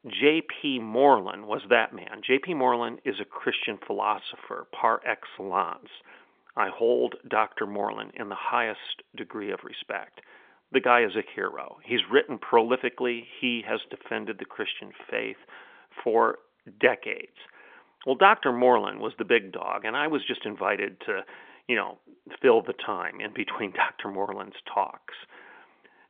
J. P. Moreland was that man. J. P. Moreland is a Christian philosopher par excellence. I hold Doctor Moreland in the highest degree of respect. The guy is a hero. He's written prolifically. He has defended the Christian faith for decades. Well, Dr. Moreland was the big dog, and I was just invited to, you know, fill the time in between Dr. Moreland's talks.